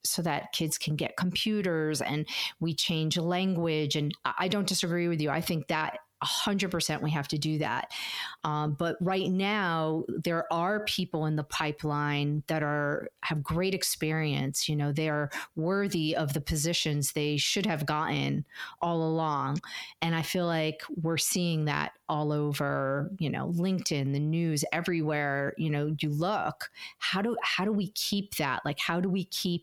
so that kids can get computers and we change language. And I don't disagree with you. I think that a hundred percent, we have to do that. Um, but right now there are people in the pipeline that are have great experience you know they are worthy of the positions they should have gotten all along and i feel like we're seeing that all over you know linkedin the news everywhere you know you look how do how do we keep that like how do we